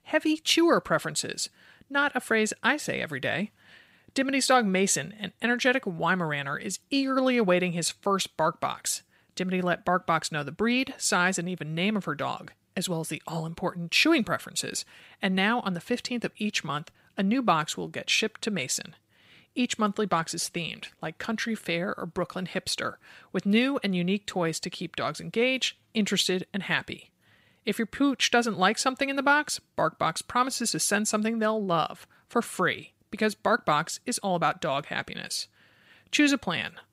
heavy chewer preferences. Not a phrase I say every day. Dimity's dog Mason, an energetic Weimaraner, is eagerly awaiting his first BarkBox. Dimity let BarkBox know the breed, size, and even name of her dog, as well as the all-important chewing preferences. And now, on the 15th of each month, a new box will get shipped to Mason. Each monthly box is themed, like Country Fair or Brooklyn Hipster, with new and unique toys to keep dogs engaged, interested, and happy. If your pooch doesn't like something in the box, BarkBox promises to send something they'll love for free because BarkBox is all about dog happiness. Choose a plan.